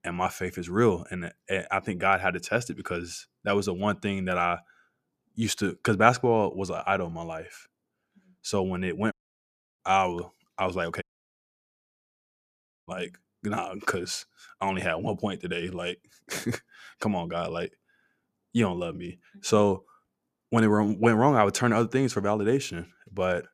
and my faith is real. And I think God had to test it because that was the one thing that I used to. Because basketball was an idol in my life, so when it went I was like, "Okay, Like. Nah, because i only had one point today like come on god like you don't love me so when it went wrong i would turn to other things for validation but